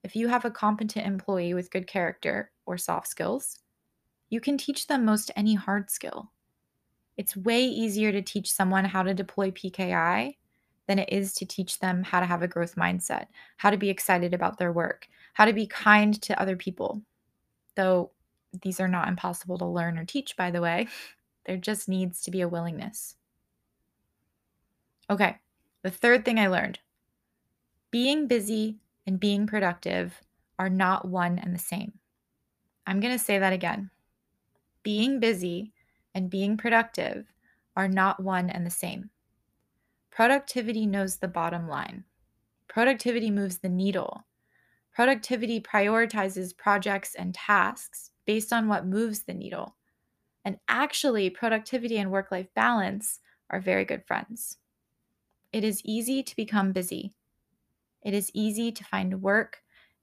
If you have a competent employee with good character or soft skills, you can teach them most any hard skill. It's way easier to teach someone how to deploy PKI than it is to teach them how to have a growth mindset, how to be excited about their work, how to be kind to other people. Though these are not impossible to learn or teach, by the way, there just needs to be a willingness. Okay, the third thing I learned being busy and being productive are not one and the same. I'm going to say that again. Being busy and being productive are not one and the same. Productivity knows the bottom line, productivity moves the needle. Productivity prioritizes projects and tasks based on what moves the needle. And actually, productivity and work life balance are very good friends. It is easy to become busy. It is easy to find work.